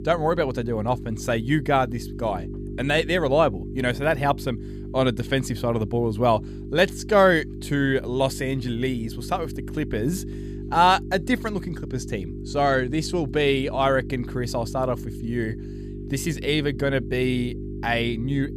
Don't worry about what they do on offense. Say, you guard this guy. And they, they're reliable, you know, so that helps them on a defensive side of the ball as well. Let's go to Los Angeles. We'll start with the Clippers. Uh, a different looking Clippers team. So this will be, I reckon, Chris, I'll start off with you. This is either going to be a new